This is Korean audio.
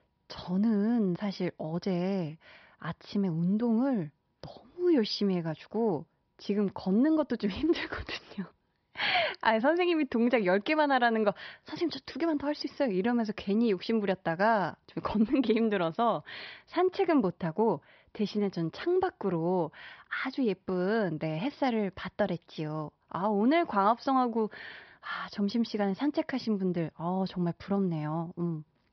저는 사실 어제 아침에 운동을 너무 열심히 해가지고, 지금 걷는 것도 좀 힘들거든요. 아, 선생님이 동작 10개만 하라는 거, 선생님 저 2개만 더할수 있어요. 이러면서 괜히 욕심부렸다가, 좀 걷는 게 힘들어서, 산책은 못하고, 대신에 전창 밖으로 아주 예쁜, 네, 햇살을 봤더랬지요. 아, 오늘 광합성하고, 아, 점심시간에 산책하신 분들, 어, 아, 정말 부럽네요. 음.